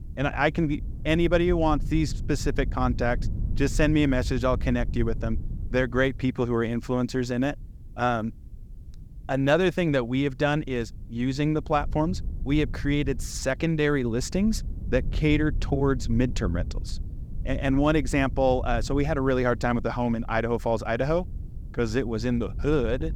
and I can be anybody who wants these specific contacts. Just send me a message. I'll connect you with them. They're great people who are influencers in it. Um, another thing that we have done is using the platforms, we have created secondary listings that cater towards midterm rentals. And, and one example uh, so we had a really hard time with the home in Idaho Falls, Idaho, because it was in the hood.